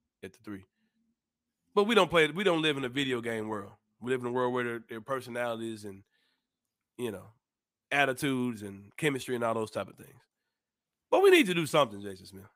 at the three. But we don't play, we don't live in a video game world. We live in a world where their personalities and, you know, attitudes and chemistry and all those type of things. But we need to do something, Jason Smith.